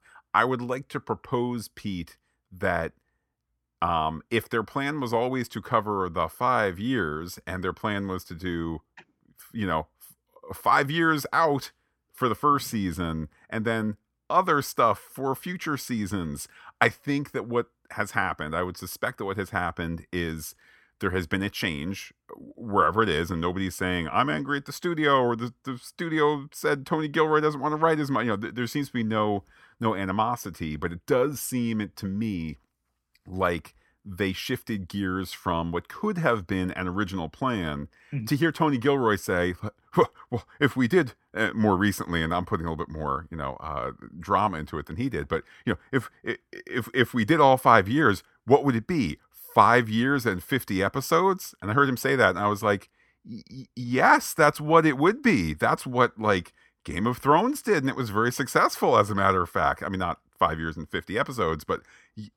i would like to propose pete that um, if their plan was always to cover the five years and their plan was to do you know f- five years out for the first season and then other stuff for future seasons i think that what has happened i would suspect that what has happened is there has been a change wherever it is. And nobody's saying I'm angry at the studio or the, the studio said, Tony Gilroy doesn't want to write as much. You know, th- there seems to be no, no animosity, but it does seem to me like they shifted gears from what could have been an original plan mm-hmm. to hear Tony Gilroy say, well, well if we did uh, more recently and I'm putting a little bit more, you know, uh, drama into it than he did. But you know, if, if, if we did all five years, what would it be? Five years and 50 episodes. And I heard him say that and I was like, y- yes, that's what it would be. That's what like Game of Thrones did. And it was very successful, as a matter of fact. I mean, not five years and 50 episodes, but